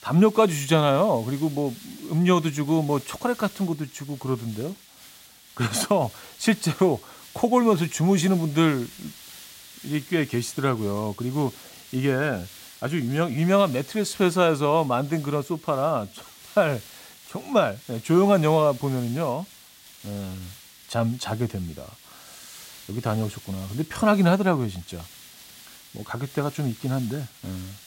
담요까지 주잖아요. 그리고 뭐 음료도 주고 뭐 초콜릿 같은 것도 주고 그러던데요. 그래서 실제로 코 골면서 주무시는 분들이 꽤 계시더라고요 그리고 이게 아주 유명, 유명한 유명 매트리스 회사에서 만든 그런 소파라 정말 정말 조용한 영화 보면은요 잠 자게 됩니다 여기 다녀오셨구나 근데 편하긴 하더라고요 진짜 뭐 가격대가 좀 있긴 한데 에,